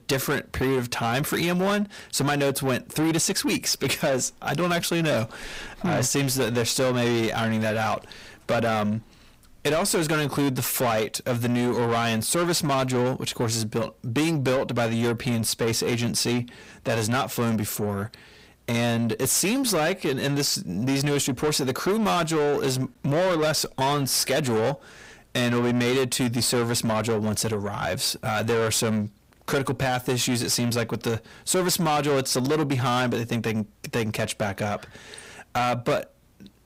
different period of time for em1 so my notes went three to six weeks because i don't actually know hmm. uh, it seems that they're still maybe ironing that out but um, it also is going to include the flight of the new orion service module which of course is built, being built by the european space agency that has not flown before and it seems like in, in this, these newest reports that the crew module is more or less on schedule and it will be mated to the service module once it arrives. Uh, there are some critical path issues, it seems like, with the service module. It's a little behind, but I think they think can, they can catch back up. Uh, but,